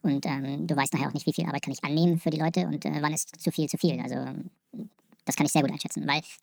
Und ähm, du weißt nachher auch nicht, wie viel Arbeit kann ich annehmen für die Leute und äh, wann ist zu viel, zu viel. Also das kann ich sehr gut einschätzen, weil